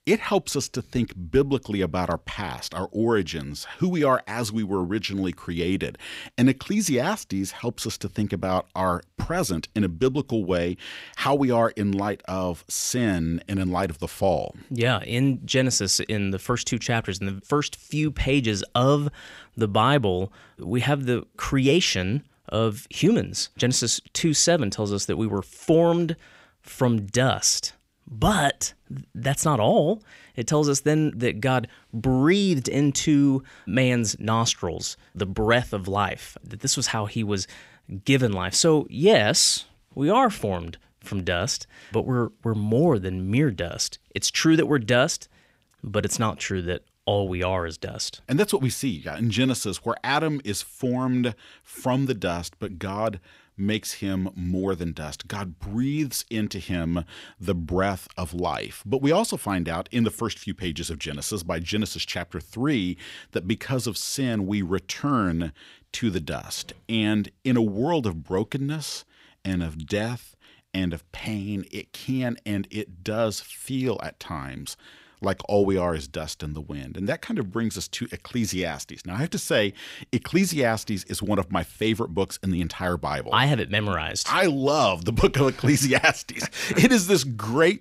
it helps us to think biblically about our past, our origins, who we are as we were originally created. And Ecclesiastes helps us to think about our present in a biblical way, how we are in light of sin and in light of the fall. Yeah, in Genesis, in the first two chapters, in the first few pages, of the Bible we have the creation of humans Genesis 2: 7 tells us that we were formed from dust but that's not all it tells us then that God breathed into man's nostrils the breath of life that this was how he was given life so yes we are formed from dust but we're we're more than mere dust it's true that we're dust but it's not true that all we are is dust. And that's what we see in Genesis, where Adam is formed from the dust, but God makes him more than dust. God breathes into him the breath of life. But we also find out in the first few pages of Genesis, by Genesis chapter 3, that because of sin, we return to the dust. And in a world of brokenness and of death and of pain, it can and it does feel at times. Like all we are is dust in the wind. And that kind of brings us to Ecclesiastes. Now, I have to say, Ecclesiastes is one of my favorite books in the entire Bible. I have it memorized. I love the book of Ecclesiastes. it is this great